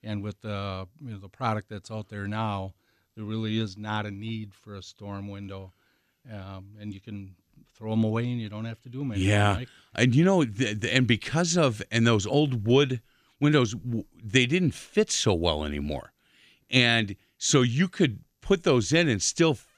And with the, you know, the product that's out there now, there really is not a need for a storm window, um, and you can throw them away, and you don't have to do them anymore. Yeah, right? and you know, the, the, and because of and those old wood windows, they didn't fit so well anymore, and so you could put those in and still